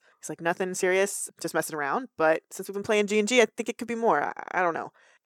He's like, Nothing serious, just messing around. But since we've been playing G and G I think it could be more. I-, I don't know.